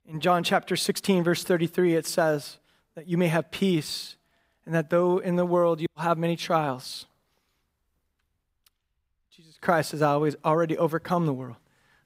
In John chapter 16 verse 33 it says that you may have peace and that though in the world you'll have many trials. Jesus Christ has always already overcome the world